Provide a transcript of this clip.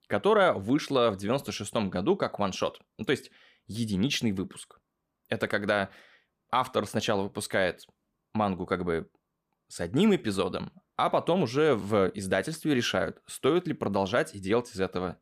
которая вышла в 1996 году как one-shot, ну, то есть единичный выпуск. Это когда автор сначала выпускает мангу как бы с одним эпизодом, а потом уже в издательстве решают, стоит ли продолжать и делать из этого